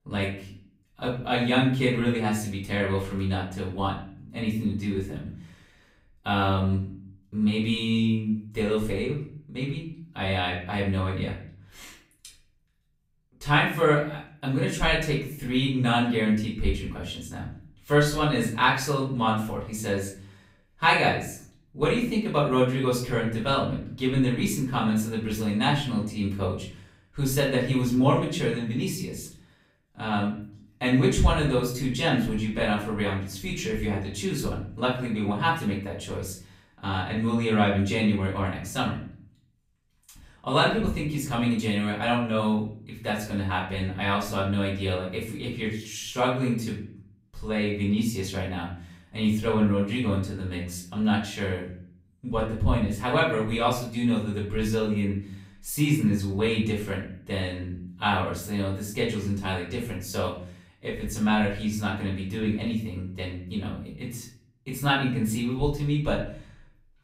Like, a, a young kid really has to be terrible for me not to want anything to do with him. Um, maybe de lo feo Maybe I, I, I have no idea time for, I'm going to try to take three non-guaranteed patron questions. Now. First one is Axel Montfort. He says, hi guys, what do you think about Rodrigo's current development? Given the recent comments of the Brazilian national team coach who said that he was more mature than Vinicius. Um, and which one of those two gems would you bet on for Real Madrid's future if you had to choose one? Luckily, we won't have to make that choice. Uh, and will he arrive in January or next summer? A lot of people think he's coming in January. I don't know if that's going to happen. I also have no idea. Like, if, if you're struggling to play Vinicius right now and you throw in Rodrigo into the mix, I'm not sure what the point is. However, we also do know that the Brazilian season is way different than ours. You know, the schedule is entirely different. So, if it's a matter of he's not going to be doing anything, then you know it's it's not inconceivable to me. But